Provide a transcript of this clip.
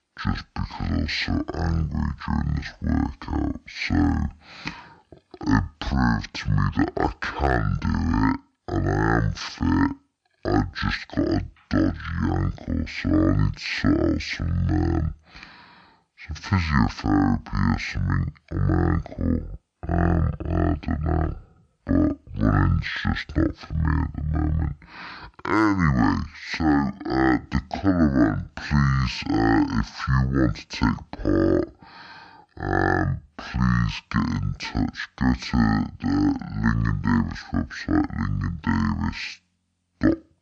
just because I was so angry during this workout. So it proved to me that I can do it and I am fit. I just got a dodgy ankle, so I'll need to sort out some um, some physiotherapy or something on my ankle. Um, I don't know, but running's just not for me at the moment. Anyway, so uh, the colour run, please, uh, if you want to take part, um, please get in touch. Go to the Lingan Davis website, Lingan